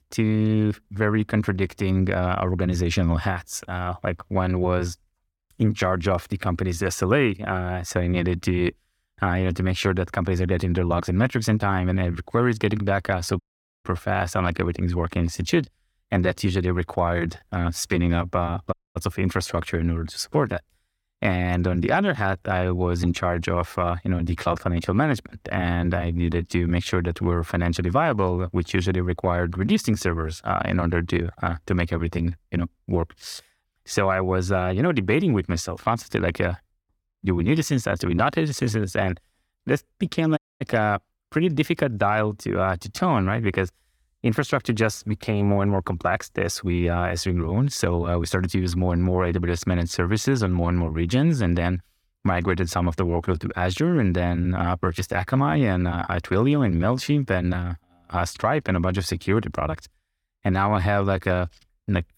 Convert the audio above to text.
two very contradicting uh, organizational hats. Uh, like one was in charge of the company's SLA, uh, so I needed to uh, you know to make sure that companies are getting their logs and metrics in time, and every query is getting back uh, super fast, and like everything's working as so And that's usually required uh, spinning up uh, lots of infrastructure in order to support that. And on the other hand, I was in charge of, uh, you know, the cloud financial management, and I needed to make sure that we we're financially viable, which usually required reducing servers uh, in order to uh, to make everything, you know, work. So I was, uh, you know, debating with myself, honestly, like, uh, do we need this instance, do we not need this instance? and this became like a pretty difficult dial to, uh, to tone, right, because... Infrastructure just became more and more complex as we uh, as we grew. So uh, we started to use more and more AWS managed services on more and more regions, and then migrated some of the workload to Azure, and then uh, purchased Akamai and uh, Twilio and Mailchimp and uh, Stripe and a bunch of security products. And now I have like a like